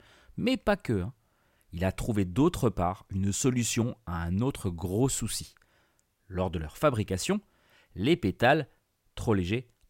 mais pas que, il a trouvé d'autre part une solution à un autre gros souci. Lors de leur fabrication, les pétales, trop légers,